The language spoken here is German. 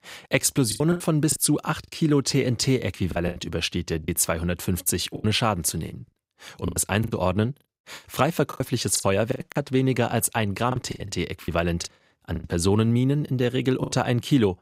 Explosionen von bis zu 8 Kilo TNT-Äquivalent übersteht der D-250, ohne Schaden zu nehmen. Um das einzuordnen, freiverkäufliches Feuerwerk hat weniger als 1 Gramm TNT-Äquivalent. Antipersonenminen in der Regel unter ein Kilo.